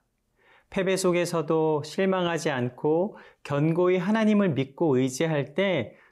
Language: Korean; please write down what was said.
패배 속에서도 실망하지 않고 견고히 하나님을 믿고 의지할